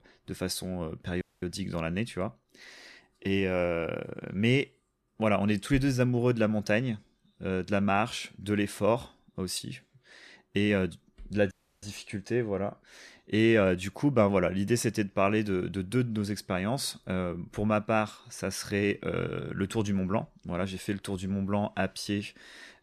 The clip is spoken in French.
de façon euh, périodique dans l'année, tu vois. Et. Euh, mais. Voilà, on est tous les deux amoureux de la montagne, euh, de la marche, de l'effort aussi, et euh, de la difficulté, voilà. Et euh, du coup, ben voilà, l'idée c'était de parler de, de deux de nos expériences. Euh, pour ma part, ça serait euh, le tour du Mont Blanc. Voilà, j'ai fait le tour du Mont Blanc à pied euh,